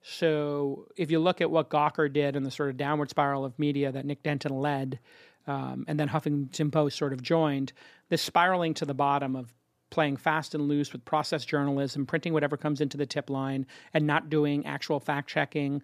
So if you look at what Gawker did and the sort of downward spiral of media that Nick Denton led, um, and then Huffington Post sort of joined, this spiraling to the bottom of playing fast and loose with process journalism, printing whatever comes into the tip line, and not doing actual fact checking